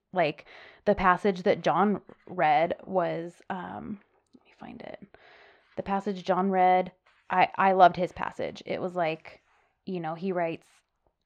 Like, the passage that John read was, um, let me find it. The passage John read, I, I loved his passage. It was like, you know, he writes